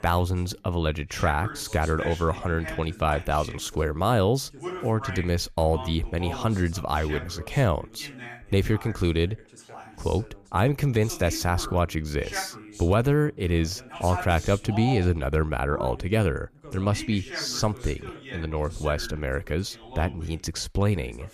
thousands of alleged tracks scattered over one hundred and twenty five thousand square miles, or to dismiss all the many hundreds of eyewitness accounts. Napier concluded, quote, I'm convinced that Sasquatch exists. But whether it is all cracked up to be is another matter altogether. There must be something in the Northwest Americas that needs explaining,